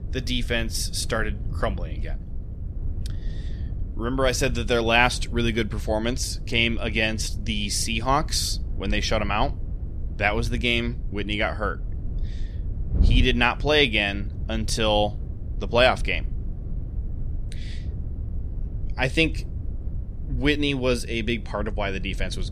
the defense started crumbling again remember i said that their last really good performance came against the seahawks when they shut them out that was the game whitney got hurt he did not play again until the playoff game. I think Whitney was a big part of why the defense was